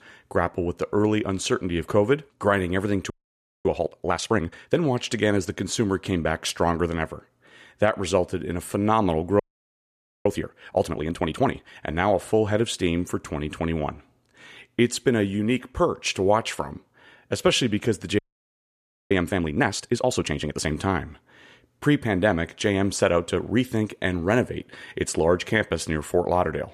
grapple with the early uncertainty of COVID, grinding everything to a halt last spring, then watched again as the consumer came back stronger than ever. That resulted in a phenomenal growth year, ultimately in 2020, and now a full head of steam for 2021. It's been a unique perch to watch from, especially because the JM family nest is also changing at the same time. Pre-pandemic, JM set out to rethink and renovate its large campus near Fort Lauderdale.